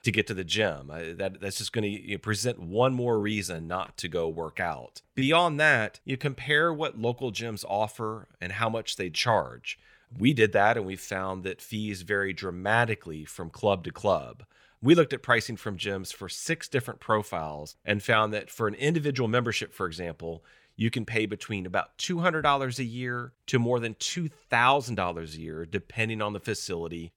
to get to the gym. Uh, that, that's just going to you know, present one more reason not to go work out. Beyond that, you compare what local gyms offer and how much they charge. We did that and we found that fees vary dramatically from club to club. We looked at pricing from gyms for six different profiles and found that for an individual membership, for example, you can pay between about $200 a year. To more than two thousand dollars a year, depending on the facility